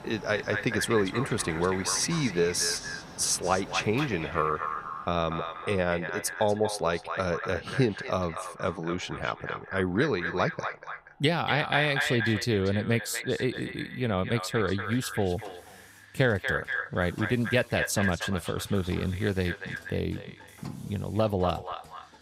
it, i i think it's really interesting where we see this slight change in her um and it's almost like a, a hint of evolution happening i really like that yeah i, I actually do too and it makes it, it, you know it makes her a useful character right we didn't get that so much in the first movie and here they they you know level up